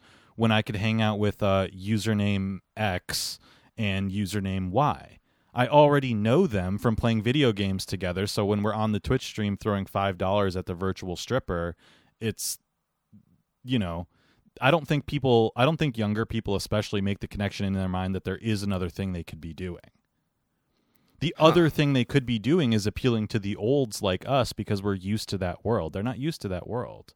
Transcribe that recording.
when I could hang out with uh, username X and username Y? I already know them from playing video games together. So when we're on the Twitch stream throwing $5 at the virtual stripper, it's, you know, I don't think people, I don't think younger people especially make the connection in their mind that there is another thing they could be doing. The other huh. thing they could be doing is appealing to the olds like us because we're used to that world. They're not used to that world